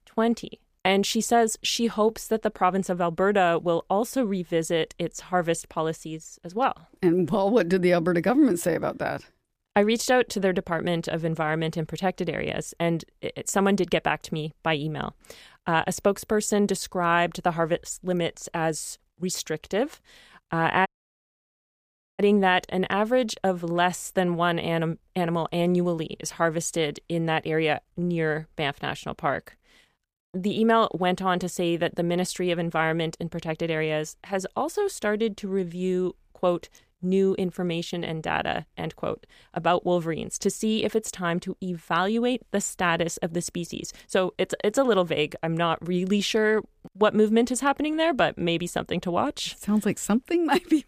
and she says she hopes that the province of alberta will also revisit its harvest policies as well and paul well, what did the alberta government say about that I reached out to their Department of Environment and Protected Areas, and it, someone did get back to me by email. Uh, a spokesperson described the harvest limits as restrictive, uh, adding that an average of less than one anim- animal annually is harvested in that area near Banff National Park. The email went on to say that the Ministry of Environment and Protected Areas has also started to review, quote, New information and data, end quote, about wolverines to see if it's time to evaluate the status of the species. So it's, it's a little vague. I'm not really sure what movement is happening there, but maybe something to watch. It sounds like something might be